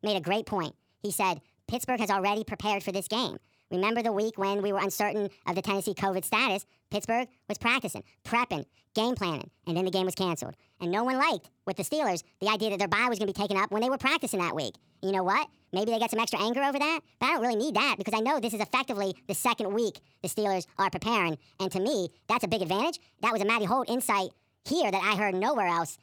made a great point he said Pittsburgh has already prepared for this game remember the week when we were uncertain of the Tennessee covid status Pittsburgh was practicing prepping game planning and then the game was canceled and no one liked with the Steelers the idea that their buy was going to be taken up when they were practicing that week and you know what Maybe they get some extra anger over that, but I don't really need that because I know this is effectively the second week the Steelers are preparing. And to me, that's a big advantage. That was a Matty Holt insight here that I heard nowhere else,